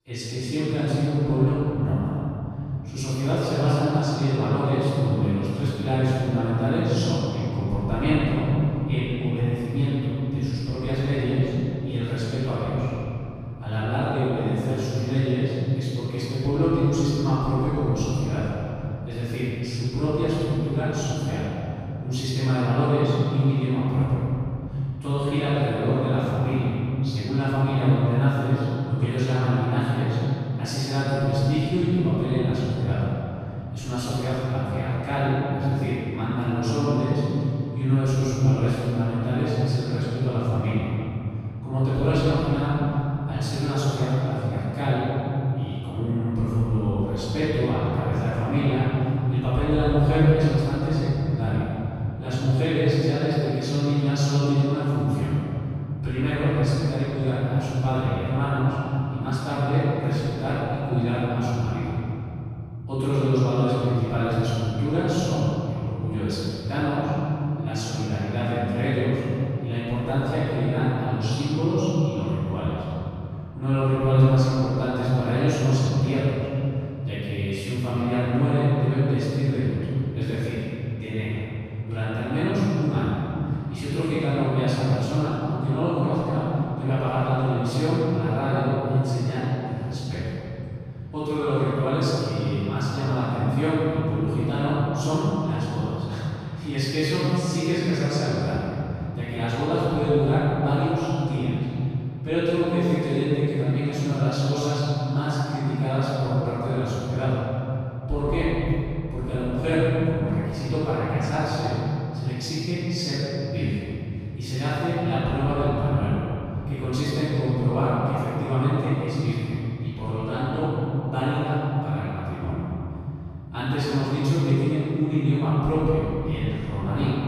es que siempre han sido un pueblo nómada. Su sociedad se basa en una serie de valores donde los tres pilares fundamentales son el comportamiento, el obedecimiento de sus propias leyes y el respeto a Dios. Al hablar de obedecer sus leyes es porque este pueblo tiene un sistema propio como sociedad es decir, su propia estructura social, un sistema de valores y un idioma propio. Todo gira alrededor de la familia. Según la familia donde naces, lo que ellos llaman linajes, así será tu prestigio y tu papel en la sociedad. Es una sociedad patriarcal, es decir, mandan los hombres y uno de sus valores fundamentales es el respeto a la familia. Como te podrás imaginar, al ser una sociedad patriarcal, y con un profundo respeto al cabeza de familia, el papel de la mujer es bastante secundario. Las mujeres ya desde que son niñas solo tienen una función. Primero, respetar y cuidar a su padre y hermanos, y más tarde, respetar y cuidar a su marido. Otros de los valores principales de su cultura son el orgullo de ser gitanos, la solidaridad entre ellos, y la importancia que le dan a los símbolos y los rituales. Uno de los rituales más importantes para ellos son los entierros, ya que si un familiar muere deben vestir de luto, es decir, de negro, durante al menos un año. Y si otro gitano ve a esa persona, aunque no lo conozca, debe apagar la televisión o la radio en señal de respeto. Otro de los rituales que más llama la atención del pueblo gitano son las bodas. y es que eso sí que es casarse a lo grande, ya que las bodas pueden durar varios días. Pero tengo que decirte, oyente, que también es una de las cosas más criticadas por parte de la sociedad. ¿Por qué? Porque a la mujer, como requisito para casarse, se le exige ser virgen y se le hace la prueba del pañuelo, que consiste en comprobar que efectivamente es virgen y, por lo tanto, válida para el matrimonio. Antes hemos dicho que tienen un idioma propio, el romaní.